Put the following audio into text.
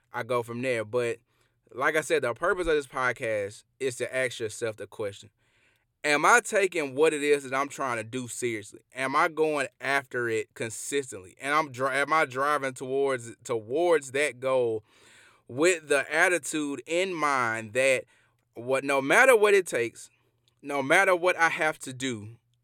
I go from there. But like I said, the purpose of this podcast is to ask yourself the question. Am I taking what it is that I'm trying to do seriously? Am I going after it consistently? And I'm dri- am I driving towards towards that goal with the attitude in mind that what no matter what it takes, no matter what I have to do,